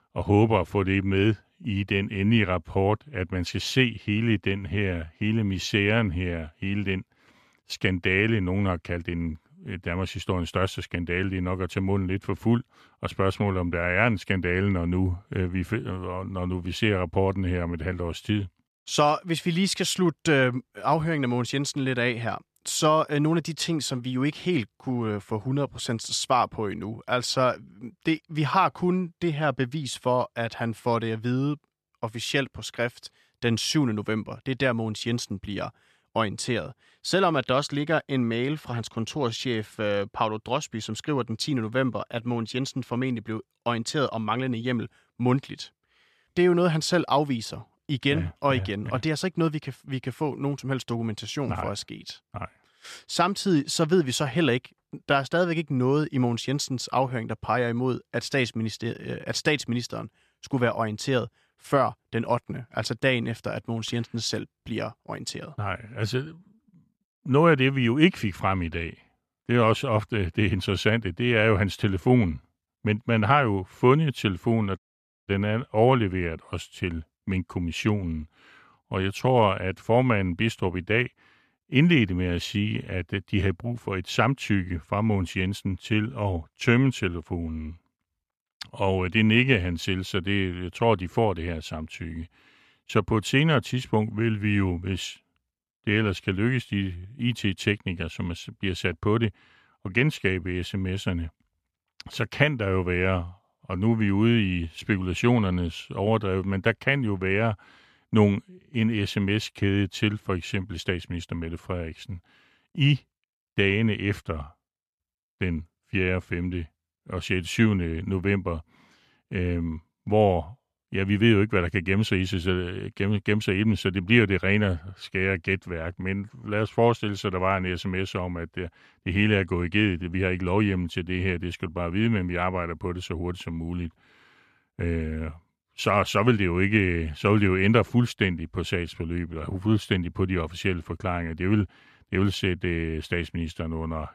og håber at få det med i den endelige rapport, at man skal se hele den her, hele misæren her, hele den skandale, nogen har kaldt den Danmarks historiens største skandale, det er nok at tage munden lidt for fuld, og spørgsmålet om der er en skandale, når nu, vi, når nu vi ser rapporten her om et halvt års tid, så hvis vi lige skal slutte afhøringen af Mogens Jensen lidt af her, så nogle af de ting, som vi jo ikke helt kunne få 100% svar på endnu. Altså, det, vi har kun det her bevis for, at han får det at vide officielt på skrift den 7. november. Det er der, Mogens Jensen bliver orienteret. Selvom at der også ligger en mail fra hans kontorchef øh, Paolo Drosby, som skriver den 10. november, at Mogens Jensen formentlig blev orienteret om manglende hjemmel mundtligt. Det er jo noget, han selv afviser. Igen ja, og igen. Ja, ja. Og det er altså ikke noget, vi kan, vi kan få nogen som helst dokumentation for nej, at ske. Samtidig så ved vi så heller ikke, der er stadigvæk ikke noget i Mogens Jensens afhøring, der peger imod, at, statsminister, at statsministeren skulle være orienteret før den 8. Altså dagen efter, at Mogens Jensen selv bliver orienteret. Nej. altså Noget af det, vi jo ikke fik frem i dag, det er også ofte det interessante, det er jo hans telefon. Men man har jo fundet telefonen, og den er overleveret også til med kommissionen. Og jeg tror, at formanden Bistrup i dag indledte med at sige, at de har brug for et samtykke fra Måns Jensen til at tømme telefonen. Og det nikker han selv, så det, jeg tror, at de får det her samtykke. Så på et senere tidspunkt vil vi jo, hvis det ellers kan lykkes, de IT-teknikere, som bliver sat på det, og genskabe sms'erne, så kan der jo være og nu er vi ude i spekulationernes overdrevet, men der kan jo være nogle, en sms-kæde til for eksempel statsminister Mette Frederiksen i dagene efter den 4., 5. og 6. 7. november, øhm, hvor Ja, vi ved jo ikke, hvad der kan gemme sig i, sig, så, det, gemme, gemme sig i dem, så det bliver jo det rene skære gætværk. Men lad os forestille sig, at der var en sms om, at det, det hele er gået i gede. Vi har ikke lovhjemme til det her. Det skal du bare vide, men vi arbejder på det så hurtigt som muligt. Øh, så, så, vil det jo ikke, så vil det jo ændre fuldstændig på sagsforløbet og fuldstændig på de officielle forklaringer. Det vil, det vil sætte statsministeren under